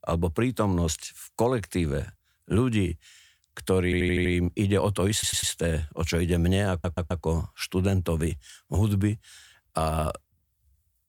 alebo prítomnosť v kolektíve ľudí, ktorým ide o to isté, o čo ide mne ako študentovi hudby, a